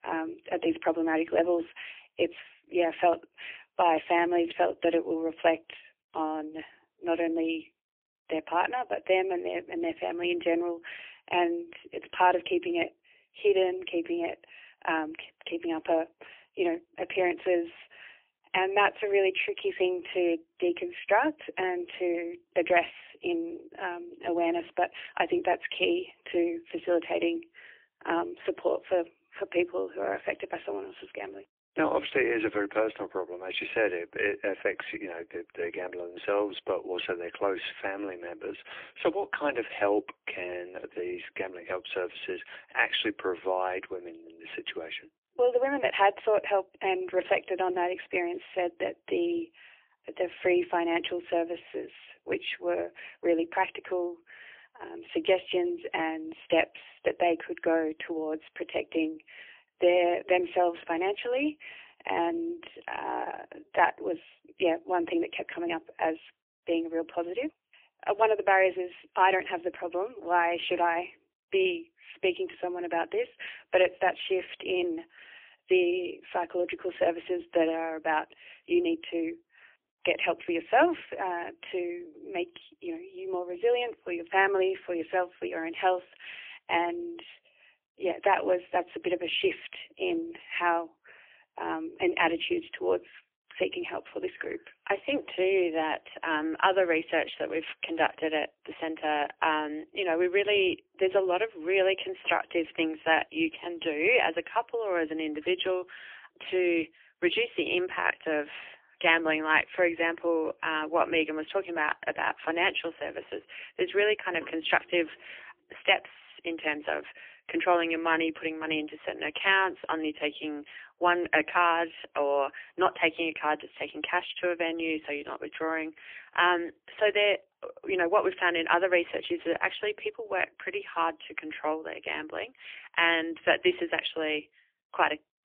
at these problematic levels it's yeah felt by families, felt that it will reflect on not only. Their partner, but them and their and their family in general, and it's part of keeping it hidden, keeping it, um, k- keeping up a, you know, appearances, and that's a really tricky thing to deconstruct and to address in um, awareness. But I think that's key to facilitating um, support for for people who are affected by someone else's gambling. Now, obviously, it is a very personal problem, as you said. It, it affects you know the, the gambler themselves, but also their close family members. So, what kind of help can these gambling help services actually provide women in this situation? Well, the women that had sought help and reflected on that experience said that the the free financial services, which were really practical um, suggestions and steps that they could go towards protecting. Their, themselves financially, and uh, that was yeah one thing that kept coming up as being a real positive. Uh, one of the barriers is I don't have the problem. Why should I be speaking to someone about this? But it's that shift in the psychological services that are about you need to get help for yourself uh, to make you know you more resilient for your family, for yourself, for your own health, and. Yeah, that was that's a bit of a shift in how um, in attitudes towards seeking help for this group. I think too that um, other research that we've conducted at the centre, um, you know, we really there's a lot of really constructive things that you can do as a couple or as an individual to reduce the impact of gambling. Like, for example, uh, what Megan was talking about about financial services. There's really kind of constructive steps in terms of controlling your money putting money into certain accounts only taking one a card or not taking a card just taking cash to a venue so you're not withdrawing um, so there you know what we've found in other research is that actually people work pretty hard to control their gambling and that this is actually quite a